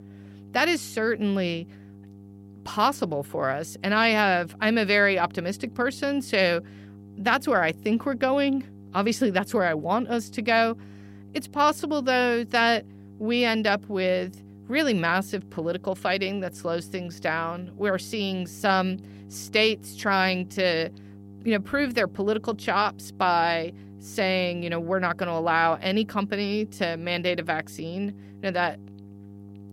that is certainly Possible for us. And I have, I'm a very optimistic person. So that's where I think we're going. Obviously, that's where I want us to go. It's possible, though, that we end up with really massive political fighting that slows things down. We're seeing some states trying to, you know, prove their political chops by saying, you know, we're not going to allow any company to mandate a vaccine. You know, that